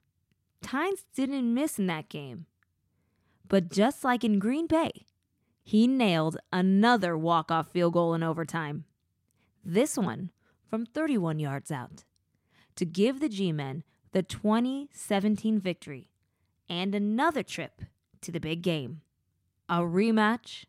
Tynes didn't miss in that game. But just like in Green Bay, he nailed another walk off field goal in overtime. This one from 31 yards out to give the G Men the 2017 victory. And another trip to the big game. A rematch